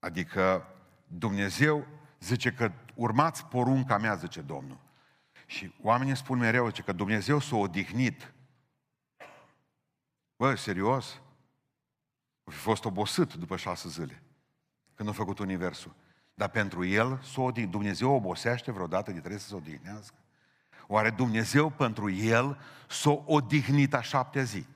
Adică Dumnezeu zice că urmați porunca mea, zice Domnul. Și oamenii spun mereu, zice că Dumnezeu s-a odihnit. Băi, serios? A fost obosit după șase zile, când a făcut Universul. Dar pentru el s-a odihnit. Dumnezeu obosește vreodată, de trebuie să se odihnească. Oare Dumnezeu pentru el s-a odihnit a șaptea zi?